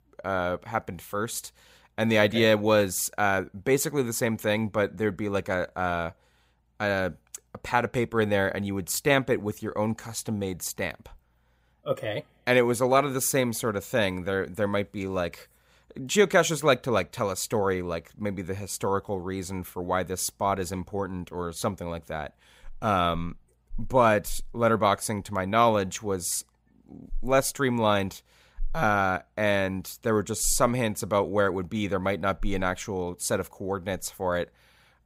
happened first, and the okay. idea was uh, basically the same thing, but there'd be like a a, a a pad of paper in there, and you would stamp it with your own custom-made stamp. Okay. And it was a lot of the same sort of thing. There, there might be like. Geocachers like to like tell a story, like maybe the historical reason for why this spot is important or something like that. Um, but letterboxing, to my knowledge, was less streamlined, uh, and there were just some hints about where it would be. There might not be an actual set of coordinates for it.